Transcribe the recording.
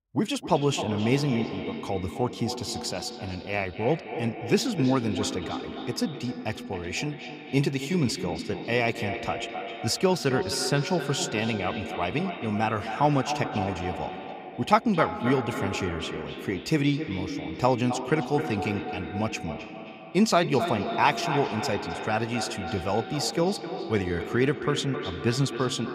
We've just published an amazing new ebook called The Four Keys to Success in an AI World. And this is more than just a guide. It's a deep exploration into the human skills that AI can't touch, the skills that are essential for standing out and thriving, no matter how much technology evolves. We're talking about real differentiators here like creativity, emotional intelligence, critical thinking, and much more. Inside, you'll find actionable insights and strategies to develop these skills, whether you're a creative person, a business person,